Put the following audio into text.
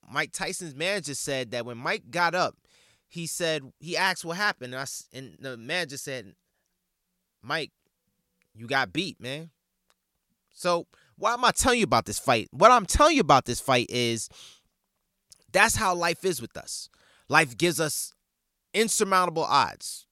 mike tyson's manager said that when mike got up he said he asked what happened and, I, and the manager said mike you got beat man so why am i telling you about this fight what i'm telling you about this fight is that's how life is with us. Life gives us insurmountable odds.